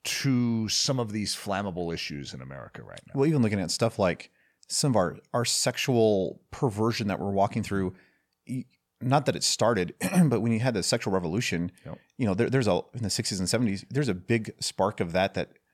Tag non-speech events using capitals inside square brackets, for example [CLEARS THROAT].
to some of these flammable issues in America right now? Well, even looking at stuff like some of our, our sexual perversion that we're walking through, not that it started, [CLEARS THROAT] but when you had the sexual revolution, yep. you know, there, there's a in the sixties and seventies, there's a big spark of that. That